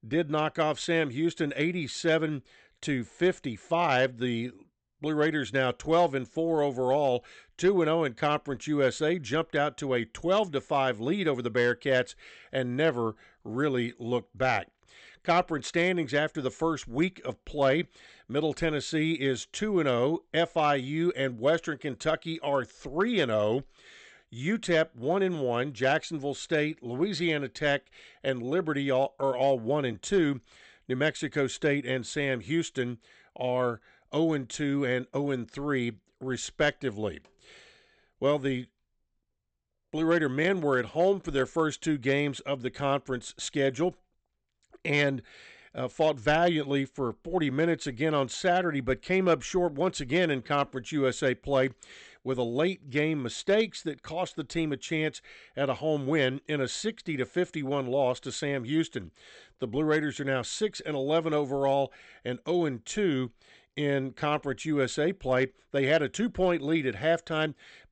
did knock off Sam Houston 87 to 55. The Blue Raiders now 12 and 4 overall, 2 and 0 in Conference USA. Jumped out to a 12 to 5 lead over the Bearcats and never really looked back. Conference standings after the first week of play: Middle Tennessee is 2 and 0, FIU and Western Kentucky are 3 and 0, UTEP 1 and 1, Jacksonville State, Louisiana Tech, and Liberty are all 1 and 2. New Mexico State and Sam Houston are. 0-2 and 0-3 respectively. Well, the Blue Raider men were at home for their first two games of the conference schedule and uh, fought valiantly for 40 minutes again on Saturday, but came up short once again in conference USA play with a late-game mistakes that cost the team a chance at a home win in a 60-51 loss to Sam Houston. The Blue Raiders are now 6-11 overall and 0-2 in conference usa play they had a two point lead at halftime